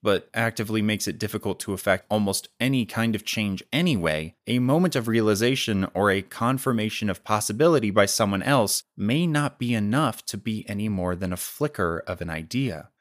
but actively makes it difficult to affect almost any kind of change anyway, a moment of realization or a confirmation of possibility by someone else may not be enough to be any more than a flicker of an idea.